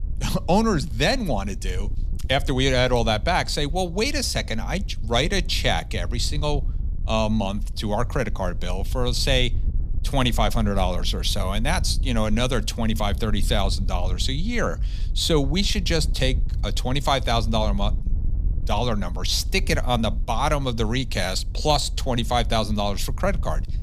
owners then want to do after we add all that back, say, well, wait a second, I write a check every single uh, month to our credit card bill for say. $2500 or so and that's you know another $25000 a year so we should just take a $25000 mo- dollar number stick it on the bottom of the recast plus $25000 for credit card